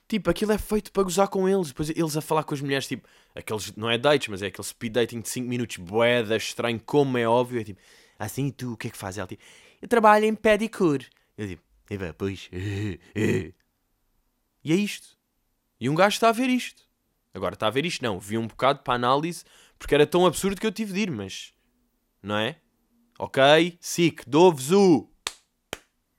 Tipo, aquilo é feito para gozar com eles. E depois eles a falar com as mulheres, tipo, aqueles, não é dates, mas é aquele speed dating de 5 minutos, boeda, estranho, como é óbvio. E é, tipo, assim, ah, e tu, o que é que faz ela? Tipo, eu trabalho em pedicure Eu tipo, e, vai, e é isto. E um gajo está a ver isto. Agora está a ver isto? Não. Vi um bocado para a análise. Porque era tão absurdo que eu tive de ir, mas. Não é? Ok, sick, dou e o.